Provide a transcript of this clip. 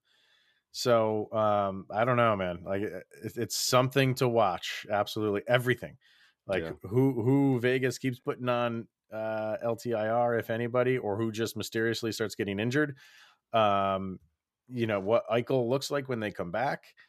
So um, I don't know, man. Like, it, it's something to watch. Absolutely everything. Like, yeah. who who Vegas keeps putting on uh, LTIR if anybody, or who just mysteriously starts getting injured. Um, you know what Eichel looks like when they come back.